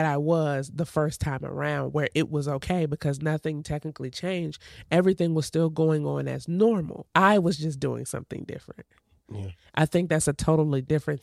I was the first time around where it was okay because nothing technically changed everything was still going on as normal I was just doing something different yeah I think that's a totally different